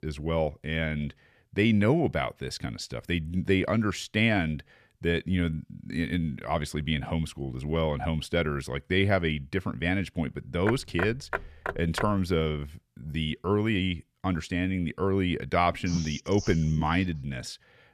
as well. And they know about this kind of stuff. They they understand that you know, and obviously being homeschooled as well and homesteaders, like they have a different vantage point. But those kids, in terms of the early understanding, the early adoption, the open mindedness,